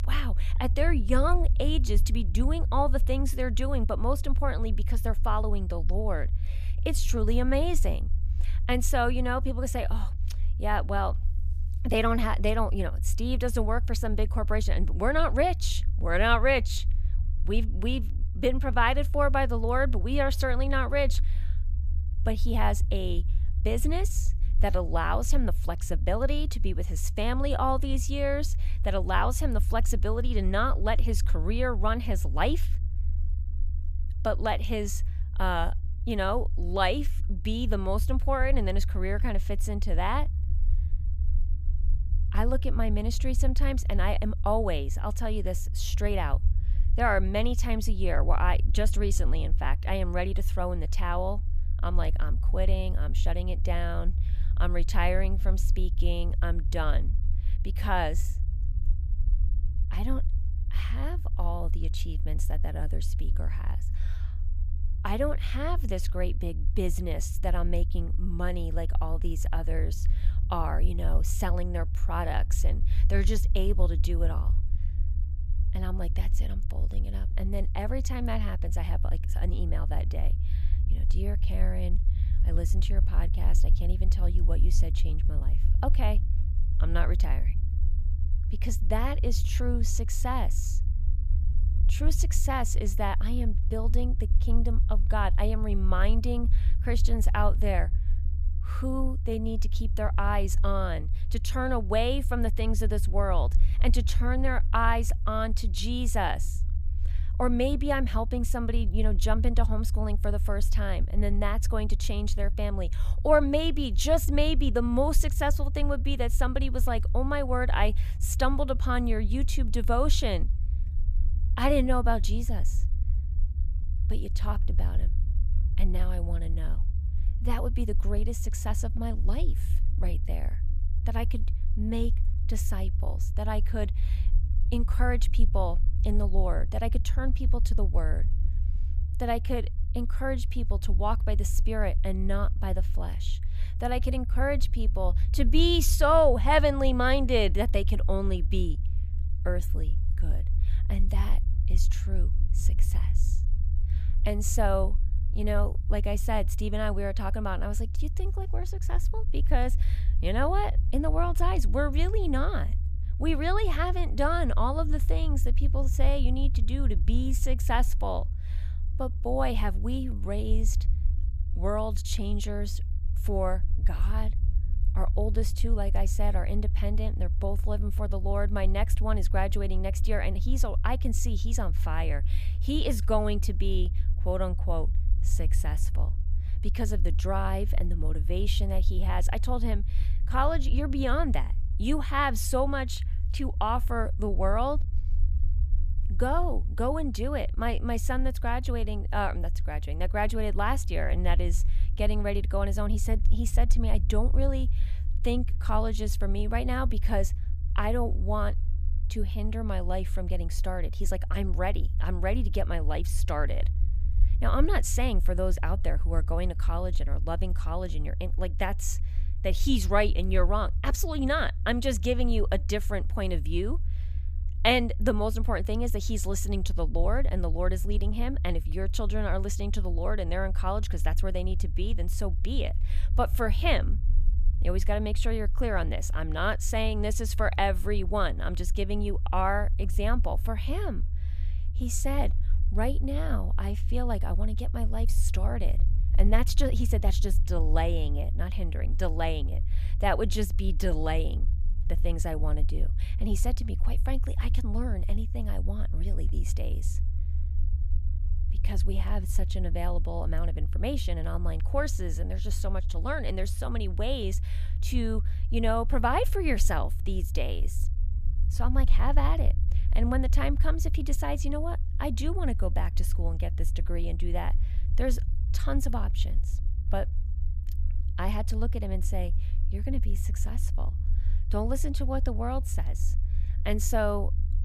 wow, at their young ages to be doing all the things they're doing, but most importantly, because they're following the Lord, it's truly amazing. And so, you know, people can say, oh, yeah, well, they don't have, they don't, you know, Steve doesn't work for some big corporation and we're not rich. We're not rich. We've, we've been provided for by the Lord, but we are certainly not rich, but he has a business that allows him the flexibility to be with his family all these years, that allows him the flexibility to not let his career run his life, but let his, uh, you know, life be the most important, and then his career kind of fits into that. I look at my ministry sometimes, and I am always. I'll tell you this straight out. There are many times a year where I, just recently, in fact, I am ready to throw in the towel. I'm like, I'm quitting. I'm shutting it down. I'm retiring from speaking. I'm done because I don't have all the achievements that that other speaker has. I don't have this great big business that I'm making money like all these others are, you know, selling their products and they're just able to do it all and i'm like that's it i'm folding it up and then every time that happens i have like an email that day you know dear karen i listen to your podcast i can't even tell you what you said changed my life okay i'm not retiring because that is true success true success is that i am building the kingdom of god i am reminding christians out there who they need to keep their eyes on to turn away from the things of this world and to turn their eyes on to Jesus. Or maybe I'm helping somebody, you know, jump into homeschooling for the first time, and then that's going to change their family. Or maybe, just maybe, the most successful thing would be that somebody was like, Oh my word, I stumbled upon your YouTube devotion. I didn't know about Jesus, but you talked about him, and now I want to know that would be the greatest success of my life right there that i could make disciples that i could encourage people in the lord that i could turn people to the word that i could encourage people to walk by the spirit and not by the flesh that i could encourage people to be so heavenly minded that they can only be earthly good and that is true success and so you know, like I said, Steve and I, we were talking about, and I was like, "Do you think like we're successful?" Because, you know what, in the world's eyes, we're really not. We really haven't done all of the things that people say you need to do to be successful. But boy, have we raised world changers for God. Our oldest two, like I said, are independent. And they're both living for the Lord. My next one is graduating next year, and he's. I can see he's on fire. He is going to be quote unquote. Successful, because of the drive and the motivation that he has. I told him, "College, you're beyond that. You have so much to offer the world. Go, go and do it." My my son, that's graduating. uh, That's graduating. That graduated last year, and that is getting ready to go on his own. He said, "He said to me, I don't really think college is for me right now because I don't want to hinder my life from getting started." He's like, "I'm ready. I'm ready to get my life started." now i'm not saying for those out there who are going to college and are loving college and you're in, like that's that he's right and you're wrong absolutely not i'm just giving you a different point of view and the most important thing is that he's listening to the lord and the lord is leading him and if your children are listening to the lord and they're in college because that's where they need to be then so be it but for him you always got to make sure you're clear on this i'm not saying this is for everyone i'm just giving you our example for him he said Right now, I feel like I want to get my life started. And that's just, he said, that's just delaying it, not hindering, delaying it. That would just be delaying the things I want to do. And he said to me, quite frankly, I can learn anything I want really these days because we have such an available amount of information and online courses, and there's just so much to learn. And there's so many ways to, you know, provide for yourself these days. So I'm like, have at it. And when the time comes, if he decides, you know what, I do want to go back to school and get this degree and do that, there's tons of options. But I had to look at him and say, you're going to be successful. Don't listen to what the world says. And so